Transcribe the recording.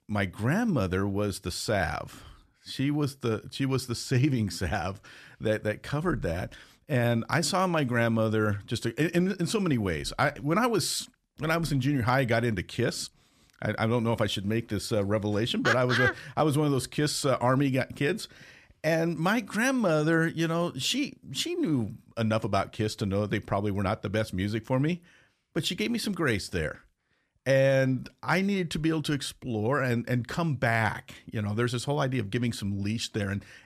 my grandmother was the salve. she was the, she was the saving salve that, that covered that. and i saw my grandmother just to, in, in so many ways. I, when, I was, when i was in junior high, i got into kiss. i, I don't know if i should make this uh, revelation, but I was, a, I was one of those kiss uh, army kids. and my grandmother, you know, she, she knew enough about kiss to know that they probably were not the best music for me. but she gave me some grace there. And I needed to be able to explore and, and come back. You know, there's this whole idea of giving some leash there, and,